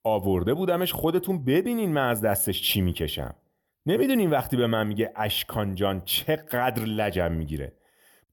آورده بودمش خودتون ببینین من از دستش چی میکشم. نمیدونین وقتی به من میگه اشکان جان چقدر لجم میگیره.